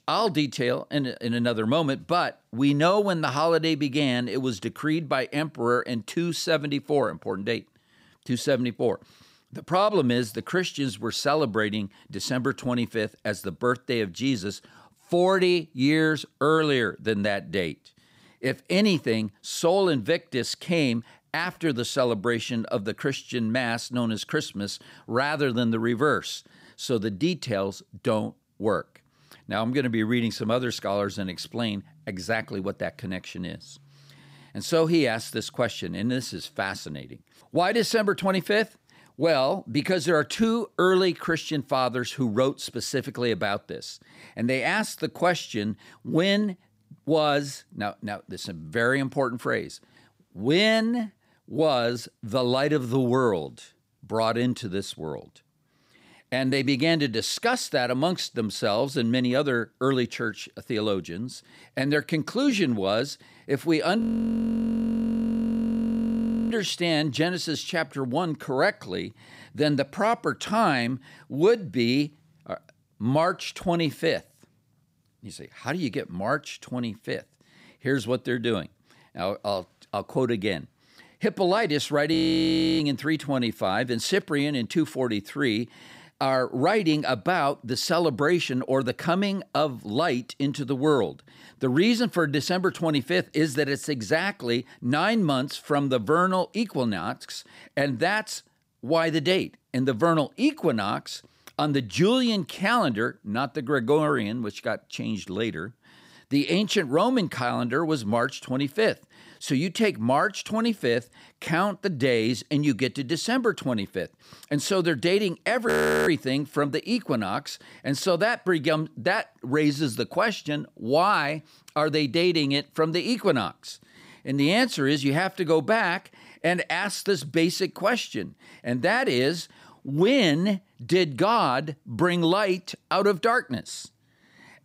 I'll detail in, in another moment. But we know when the holiday began, it was decreed by Emperor in 274, important date, 274. The problem is, the Christians were celebrating December 25th as the birthday of Jesus 40 years earlier than that date. If anything, Sol Invictus came after the celebration of the Christian Mass known as Christmas rather than the reverse. So the details don't work. Now, I'm going to be reading some other scholars and explain exactly what that connection is. And so he asked this question, and this is fascinating. Why December 25th? Well, because there are two early Christian fathers who wrote specifically about this. And they asked the question when was, now, now this is a very important phrase, when was the light of the world brought into this world? And they began to discuss that amongst themselves and many other early church theologians. And their conclusion was if we understand Genesis chapter 1 correctly, then the proper time would be March 25th. You say, how do you get March 25th? Here's what they're doing. Now, I'll, I'll, I'll quote again Hippolytus writing in 325, and Cyprian in 243 are writing about the celebration or the coming of light into the world. The reason for December 25th is that it's exactly 9 months from the vernal equinox, and that's why the date. And the vernal equinox on the Julian calendar, not the Gregorian which got changed later the ancient roman calendar was march 25th so you take march 25th count the days and you get to december 25th and so they're dating everything from the equinox and so that that raises the question why are they dating it from the equinox and the answer is you have to go back and ask this basic question and that is when did god bring light out of darkness